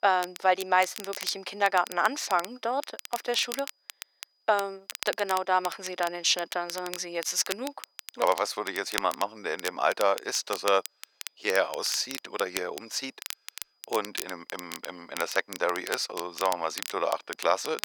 weil die meisten wirklich im Kindergarten anfangen, dort auf der Schule. Ähm, da, genau da machen sie dann den Schnitt, dann sagen sie, jetzt ist genug. Aber ja. was würde jetzt jemand machen, der in dem Alter ist, dass er hierher auszieht oder hierher umzieht und in, dem, im, im, in der Secondary ist, also sagen wir mal siebte oder achte Klasse,